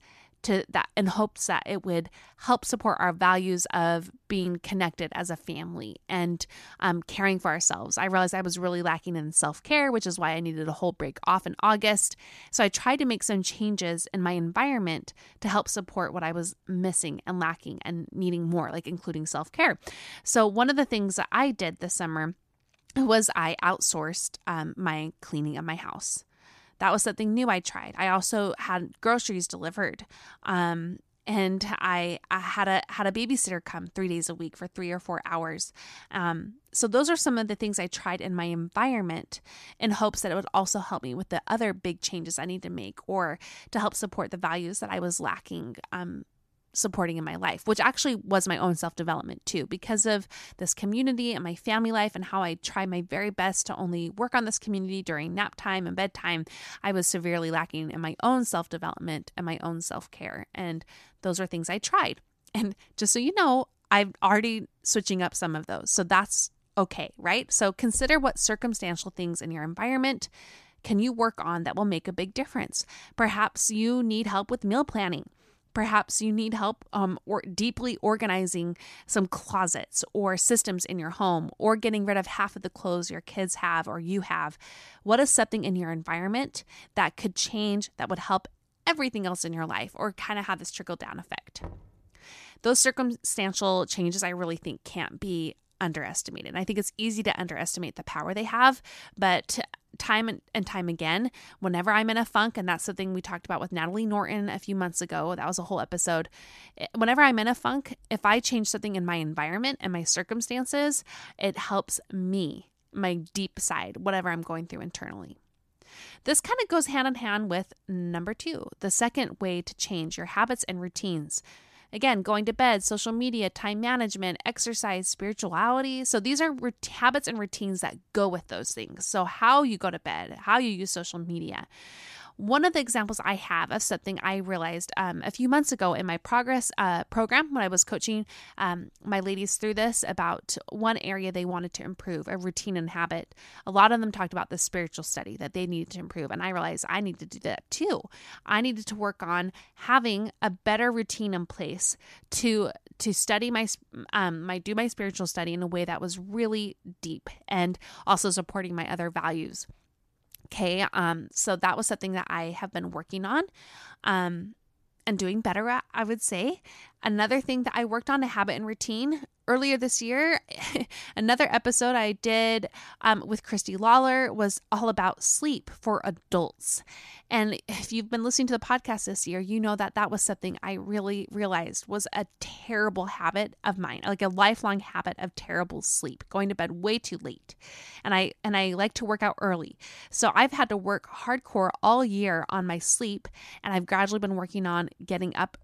To that in hopes that it would help support our values of being connected as a family and um, caring for ourselves. I realized I was really lacking in self care, which is why I needed a whole break off in August. So I tried to make some changes in my environment to help support what I was missing and lacking and needing more, like including self care. So one of the things that I did this summer was I outsourced um, my cleaning of my house. That was something new I tried. I also had groceries delivered, um, and I, I had a had a babysitter come three days a week for three or four hours. Um, so those are some of the things I tried in my environment, in hopes that it would also help me with the other big changes I need to make, or to help support the values that I was lacking. Um, supporting in my life, which actually was my own self development too. Because of this community and my family life and how I try my very best to only work on this community during nap time and bedtime, I was severely lacking in my own self development and my own self-care. And those are things I tried. And just so you know, I'm already switching up some of those. So that's okay, right? So consider what circumstantial things in your environment can you work on that will make a big difference. Perhaps you need help with meal planning perhaps you need help um, or deeply organizing some closets or systems in your home or getting rid of half of the clothes your kids have or you have what is something in your environment that could change that would help everything else in your life or kind of have this trickle down effect those circumstantial changes i really think can't be underestimated. And I think it's easy to underestimate the power they have, but time and time again, whenever I'm in a funk, and that's something we talked about with Natalie Norton a few months ago, that was a whole episode. Whenever I'm in a funk, if I change something in my environment and my circumstances, it helps me, my deep side, whatever I'm going through internally. This kind of goes hand in hand with number two, the second way to change your habits and routines. Again, going to bed, social media, time management, exercise, spirituality. So these are habits and routines that go with those things. So, how you go to bed, how you use social media. One of the examples I have of something I realized um, a few months ago in my progress uh, program, when I was coaching um, my ladies through this about one area they wanted to improve—a routine and habit. A lot of them talked about the spiritual study that they needed to improve, and I realized I needed to do that too. I needed to work on having a better routine in place to to study my um, my do my spiritual study in a way that was really deep and also supporting my other values. Okay, um so that was something that I have been working on um and doing better at, I would say. Another thing that I worked on a habit and routine earlier this year. another episode I did um, with Christy Lawler was all about sleep for adults. And if you've been listening to the podcast this year, you know that that was something I really realized was a terrible habit of mine, like a lifelong habit of terrible sleep, going to bed way too late. And I and I like to work out early, so I've had to work hardcore all year on my sleep, and I've gradually been working on getting up